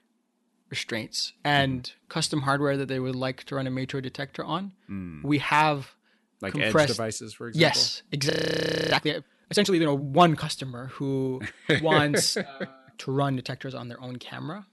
Restraints and mm-hmm. custom hardware that they would like to run a Matroid detector on. Mm. We have like compressed- Edge devices, for example. Yes, exactly. Essentially, you know, one customer who wants uh, to run detectors on their own camera.